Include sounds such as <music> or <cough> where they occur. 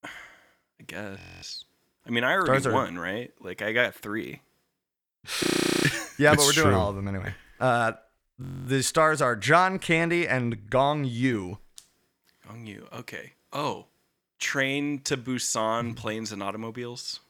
I guess. I mean, I already are, won, right? Like, I got three. <laughs> yeah, but <laughs> we're doing true. all of them anyway. Uh, the stars are John Candy and Gong Yu. Gong Yu, okay. Oh. Train to Busan, planes and automobiles.